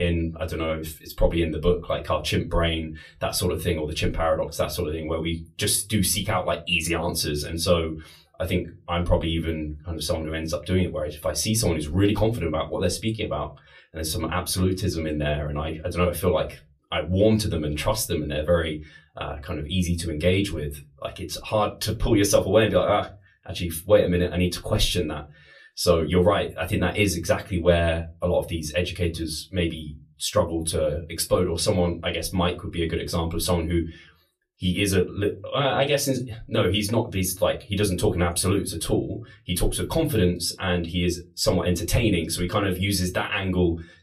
I don't know if it's probably in the book, like our chimp brain, that sort of thing, or the chimp paradox, that sort of thing, where we just do seek out like easy answers. And so, i think i'm probably even kind of someone who ends up doing it where if i see someone who's really confident about what they're speaking about and there's some absolutism in there and i I don't know i feel like i warm to them and trust them and they're very uh, kind of easy to engage with like it's hard to pull yourself away and be like ah, actually wait a minute i need to question that so you're right i think that is exactly where a lot of these educators maybe struggle to explode or someone i guess mike would be a good example of someone who he is a, uh, I guess, he's, no, he's not this, like he doesn't talk in absolutes at all. He talks with confidence and he is somewhat entertaining. So he kind of uses that angle